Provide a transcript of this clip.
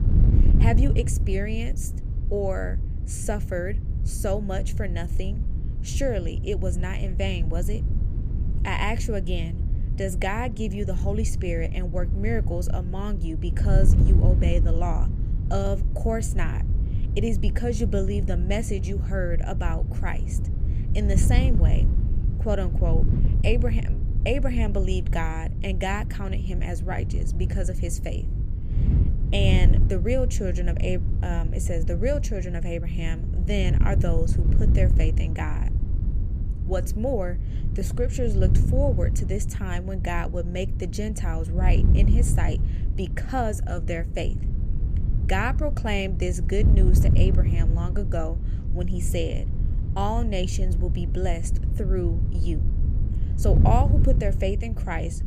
Have you experienced or suffered so much for nothing? Surely it was not in vain, was it? I ask you again, does God give you the Holy Spirit and work miracles among you because you obey the law? Of course not. It is because you believe the message you heard about Christ. In the same way, quote unquote, Abraham Abraham believed God and God counted him as righteous because of his faith. And the real children of Abraham, um, it says, the real children of Abraham then are those who put their faith in God. What's more, the scriptures looked forward to this time when God would make the Gentiles right in his sight because of their faith. God proclaimed this good news to Abraham long ago when he said, All nations will be blessed through you. So all who put their faith in Christ